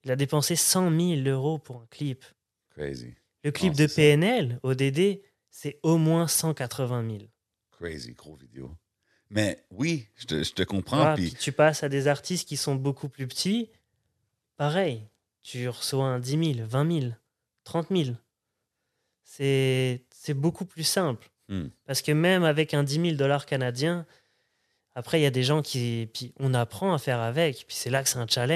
il a dépensé 100 000 euros pour un clip. Crazy. Le clip non, de PNL, ça. ODD, c'est au moins 180 000. Crazy, gros vidéo. Mais oui, je te, je te comprends. Ouais, pis... Tu passes à des artistes qui sont beaucoup plus petits. Pareil, tu reçois un 10 000, 20 000, 30 000. C'est, c'est beaucoup plus simple. Mm. Parce que même avec un 10 000 dollars canadiens. Après il y a des gens qui puis on apprend à faire avec puis c'est là que c'est un